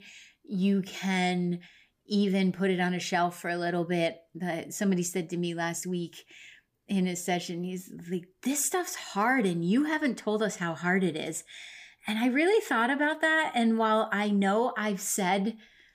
you can even put it on a shelf for a little bit. But somebody said to me last week in a session, he's like, this stuff's hard and you haven't told us how hard it is. And I really thought about that. And while I know I've said